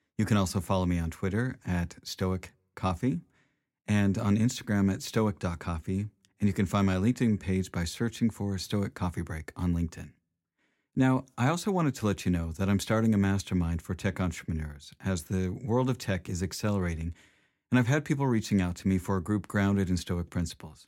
You can also follow me on Twitter at stoiccoffee and on Instagram at stoic.coffee, and you can find my LinkedIn page by searching for Stoic Coffee Break on LinkedIn. Now, I also wanted to let you know that I'm starting a mastermind for tech entrepreneurs as the world of tech is accelerating, and I've had people reaching out to me for a group grounded in Stoic principles.